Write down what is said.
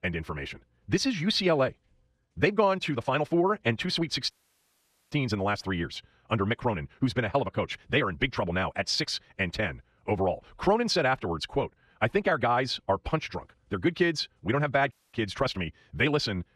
and information. This is UCLA. They've gone to the final four and two sweet 16s in the last 3 years under Mick Cronin, who's been a hell of a coach. They are in big trouble now at 6 and 10 overall. Cronin said afterwards, quote I think our guys are punch drunk. They're good kids. We don't have bad kids, trust me. They listen.